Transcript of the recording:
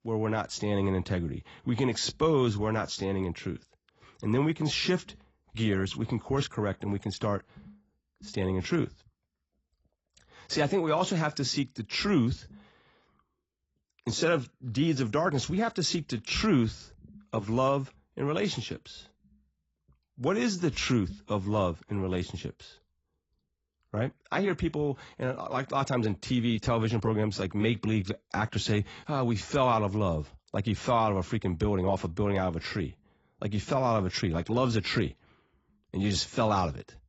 where we're not standing in integrity we can expose where we're not standing in truth and then we can shift gears we can course correct and we can start standing in truth See, I think we also have to seek the truth. Instead of deeds of darkness, we have to seek the truth of love and relationships. What is the truth of love in relationships? Right? I hear people, you know, like a lot of times in TV, television programs, like make believe actors say, oh, we fell out of love. Like you fell out of a freaking building, off a building, out of a tree. Like you fell out of a tree. Like love's a tree. And you just fell out of it.